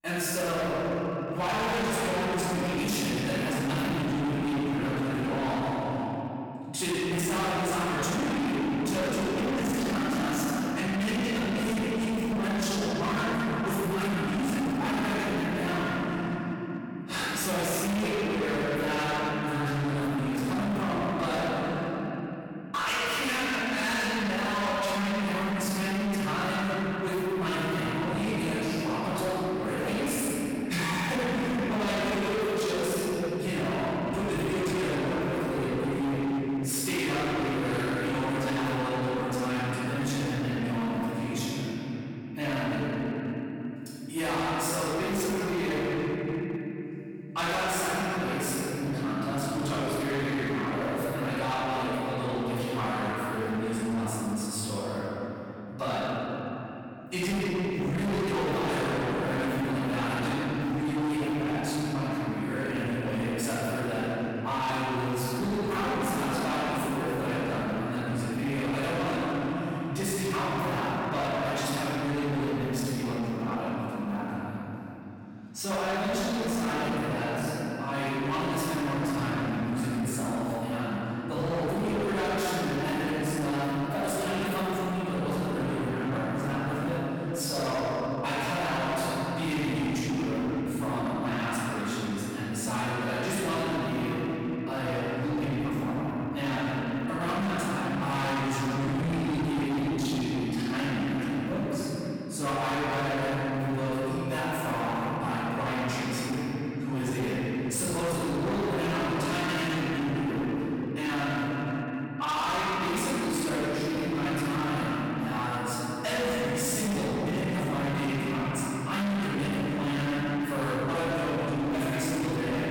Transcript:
And so, why would I just go on this vacation that has nothing to do with being productive at all to miss out on this opportunity to, to win this contest and make a big, influential mark with my music? Why would I turn that down? So, I see where that version of me is coming from, but I can't imagine now turning down spending time with my family in a tropical paradise when I could have just, you know, put the video together more quickly. It maybe stayed up later in order to have a little bit more time to finish it and then go on the vacation. And yeah, so basically. I got second place in the contest, which I was very, very proud of. And I got like a little gift card for the music lessons store. But it didn't really go viral or anything like that. It didn't really affect my career in any way, except for that I was really proud and satisfied with the work that I had done on that music video. And I don't want to discount that, but I just have really, really mixed feelings about it looking back on it. So, I eventually decided that I wanted to spend more time on the music itself and the whole video production and editing stuff. That was kind of fun for me, but it wasn't really where my heart was at with it. So, I cut out being a YouTuber from my aspirations and decided that I just wanted to be a, a looping performer. And around that time, I was really getting into time management books. So, I read the book Eat That Frog by Brian Tracy, who is a supposedly world renowned time management guru. And I basically started treating my time as every single minute of my day counts. I need to make a plan for what I'm going to do every single day.